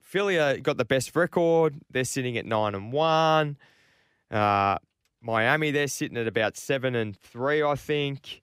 Philly are got the best record. They're sitting at 9 and 1. Uh, Miami, they're sitting at about seven and three. I think